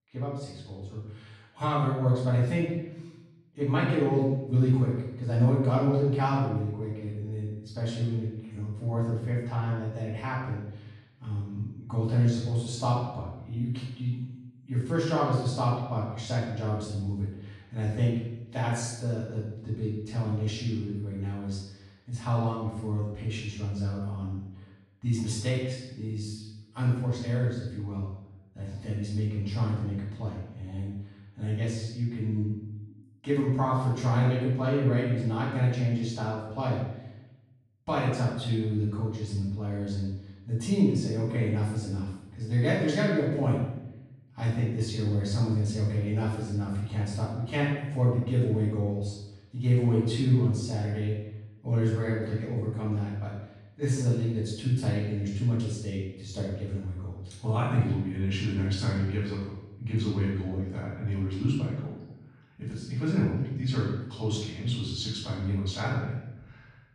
give up six goals, or however it works. But I think it might get old really quick because I know it got old in Calgary really quick. It, and it, especially when the you know, fourth or fifth time that, that it happened, um, goaltenders are supposed to stop the puck. You, you, your first job is to stop the puck, your second job is to move it. And I think that's the the the big telling issue right now is, is how long before the patience runs out on these mistakes, these unforced errors, if you will. That, that he's making, trying to make a play. And and I guess you can give him props for trying to make a play. You're right. He's not going to change his style of play. But it's up to the coaches and the players and the team to say, okay, enough is enough. Because there there's going to be a point, I think, this year where someone's going to say, okay, enough is enough. You can't stop. We can't afford to give away goals. He gave away two on Saturday. Others were able to get, overcome that. But this is a league that's too tight, and there's too much at stake to start giving away goals. Well, I think it'll be an issue the next time he gives up gives away a goal like that, and the Oilers lose by a goal. If it's because you know these are close games. It was a six five game on Saturday.